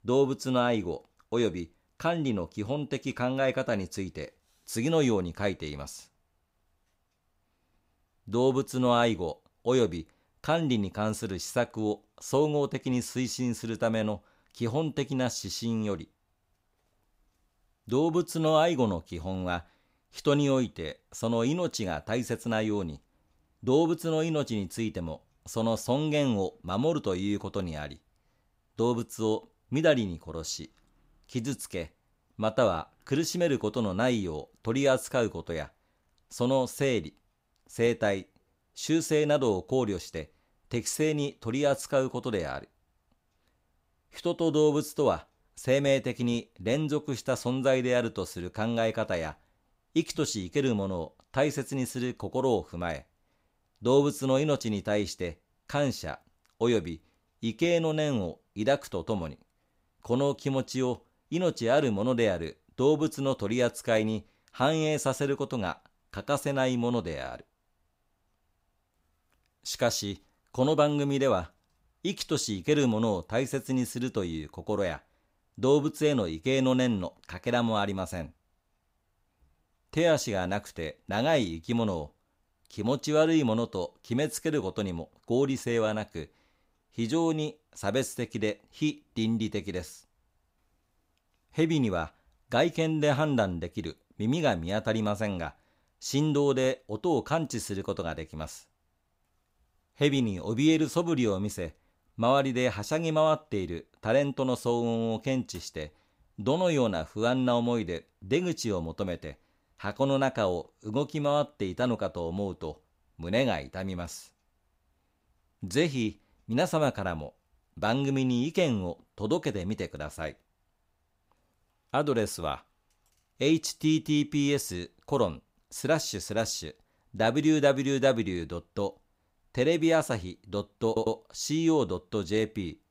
動物の愛護及び管理の基本的考え方について次のように書いています動物の愛護及び管理に関する施策を総合的に推進するための基本的な指針より動物の愛護の基本は、人においてその命が大切なように、動物の命についてもその尊厳を守るということにあり、動物を乱だりに殺し、傷つけ、または苦しめることのないよう取り扱うことや、その生理、生態、修正などを考慮して適正に取り扱うことである。人と動物とは、生命的に連続した存在であるとする考え方や、生きとし生けるものを大切にする心を踏まえ、動物の命に対して感謝及び異形の念を抱くとともに、この気持ちを命あるものである動物の取り扱いに反映させることが欠かせないものである。しかし、この番組では、生きとし生けるものを大切にするという心や、動物への異形の念のかけらもありません。手足がなくて長い生き物を気持ち悪いものと決めつけることにも合理性はなく、非常に差別的で非倫理的です。蛇には外見で判断できる耳が見当たりませんが、振動で音を感知することができます。蛇に怯える素振りを見せ、周りではしゃぎ回っているタレントの騒音を検知して、どのような不安な思いで出,出口を求めて箱の中を動き回っていたのかと思うと胸が痛みます。ぜひ皆様からも番組に意見を届けてみてください。アドレスは https://www.com テレビ朝日 .co.jp